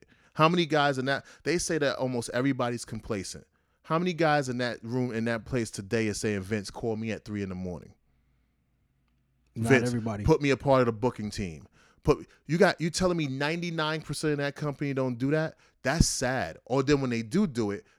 How many guys in that, they say that almost everybody's complacent how many guys in that room in that place today are saying vince call me at three in the morning vince not everybody. put me a part of the booking team but you got you telling me 99% of that company don't do that that's sad or then when they do do it